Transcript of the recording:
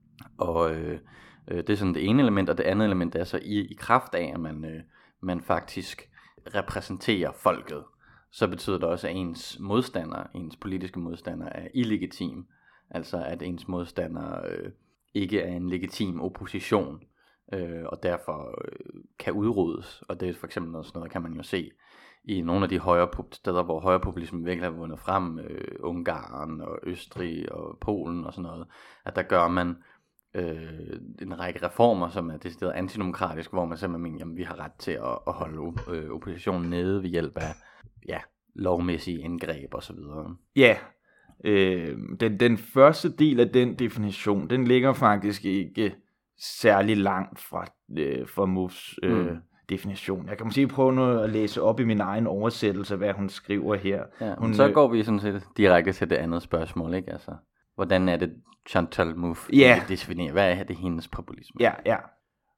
Og øh, øh, det er sådan det ene element, og det andet element er så i, i kraft af, at man, øh, man faktisk repræsenterer folket, så betyder det også, at ens modstandere, ens politiske modstandere er illegitim. Altså at ens modstander øh, ikke er en legitim opposition, øh, og derfor øh, kan udryddes. Og det er for eksempel noget, der noget, kan man jo se i nogle af de højrepo- steder, hvor højrepopulismen virkelig har vundet frem. Øh, Ungarn og Østrig og Polen og sådan noget. At der gør man øh, en række reformer, som er det sted antinomokratisk, hvor man simpelthen mener, at vi har ret til at, at holde øh, oppositionen nede ved hjælp af ja, lovmæssige indgreb osv. videre ja. Yeah. Øh, den den første del af den definition den ligger faktisk ikke særlig langt fra øh, fra Moves, øh, mm. definition jeg kan måske prøve noget at læse op i min egen oversættelse hvad hun skriver her ja, men hun, så går vi sådan set direkte til det andet spørgsmål ikke altså, hvordan er det chantal move yeah. definerer hvad er det hendes populisme? ja ja